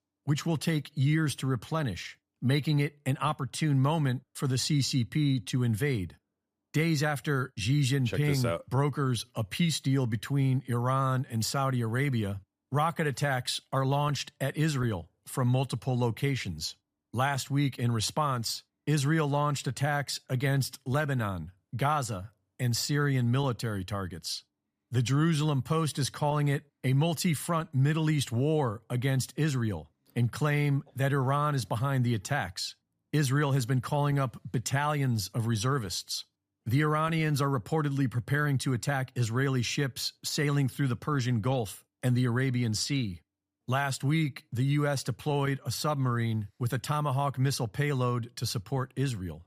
which will take years to replenish, making it an opportune moment for the CCP to invade. Days after Xi Jinping brokers a peace deal between Iran and Saudi Arabia, rocket attacks are launched at Israel from multiple locations last week. In response, Israel launched attacks against Lebanon, Gaza. And Syrian military targets. The Jerusalem Post is calling it a multi front Middle East war against Israel and claim that Iran is behind the attacks. Israel has been calling up battalions of reservists. The Iranians are reportedly preparing to attack Israeli ships sailing through the Persian Gulf and the Arabian Sea. Last week, the U.S. deployed a submarine with a Tomahawk missile payload to support Israel.